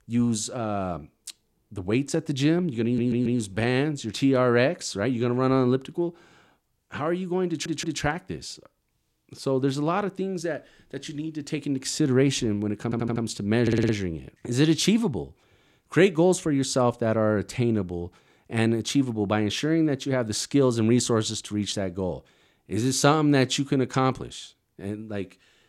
use uh, the weights at the gym you're going to use bands your trx right you're going to run on elliptical how are you going to track this so there's a lot of things that, that you need to take into consideration when it comes to measuring it is it achievable Create goals for yourself that are attainable and achievable by ensuring that you have the skills and resources to reach that goal. Is it something that you can accomplish? And like,